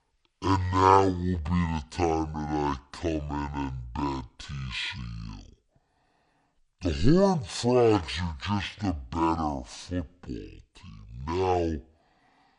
and now will be the time that I come in and bet TCU. The Horned Frogs are just a better football team. Now,